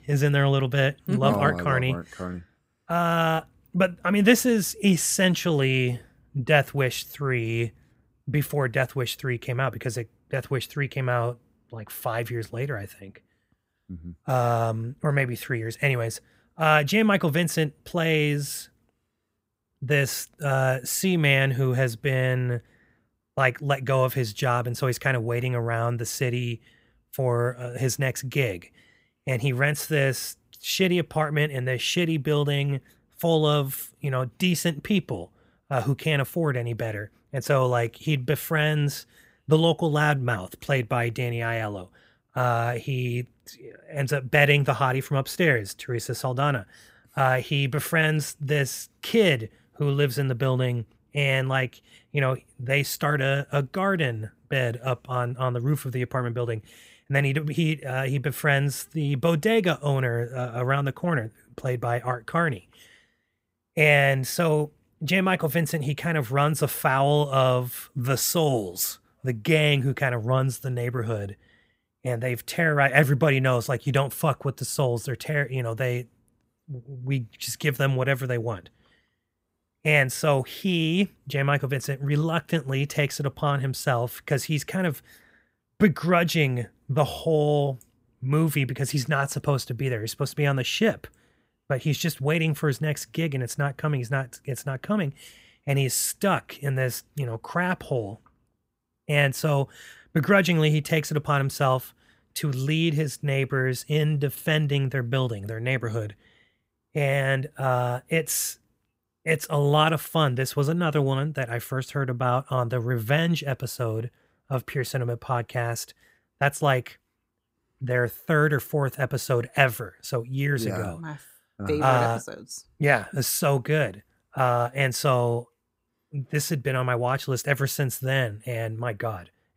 is in there a little bit. Love oh, Art Carney. I love Art Carney. Uh, but I mean, this is essentially Death Wish 3 before Death Wish 3 came out because it, Death Wish 3 came out like five years later, I think. Mm-hmm. Um, or maybe three years. Anyways, uh, J. Michael Vincent plays this seaman uh, man who has been like let go of his job. And so he's kind of waiting around the city for uh, his next gig, and he rents this shitty apartment in this shitty building full of, you know, decent people uh, who can't afford any better. And so, like, he befriends the local loudmouth, played by Danny Aiello. Uh, he ends up bedding the hottie from upstairs, Teresa Saldana. Uh, he befriends this kid who lives in the building, and, like, you know, they start a, a garden bed up on, on the roof of the apartment building, and then he he, uh, he befriends the bodega owner uh, around the corner, played by Art Carney. And so J. Michael Vincent, he kind of runs afoul of the Souls, the gang who kind of runs the neighborhood. And they've terrorized, everybody knows, like, you don't fuck with the Souls. They're terror, you know, they, we just give them whatever they want. And so he, J. Michael Vincent, reluctantly takes it upon himself because he's kind of begrudging. The whole movie because he's not supposed to be there. He's supposed to be on the ship, but he's just waiting for his next gig and it's not coming. He's not. It's not coming, and he's stuck in this you know crap hole. And so, begrudgingly, he takes it upon himself to lead his neighbors in defending their building, their neighborhood, and uh, it's it's a lot of fun. This was another one that I first heard about on the Revenge episode of Pure Cinema podcast. That's like their third or fourth episode ever. So years yeah. ago. my favorite uh, episodes. Yeah. It's so good. Uh, and so this had been on my watch list ever since then. And my God,